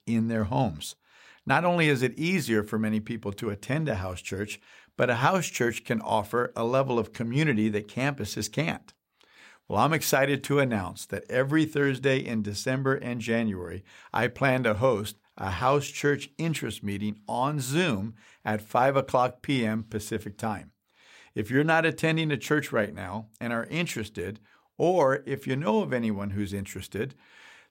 in their homes. Not only is it easier for many people to attend a house church. But a house church can offer a level of community that campuses can't. Well, I'm excited to announce that every Thursday in December and January, I plan to host a house church interest meeting on Zoom at 5 o'clock PM Pacific Time. If you're not attending a church right now and are interested, or if you know of anyone who's interested,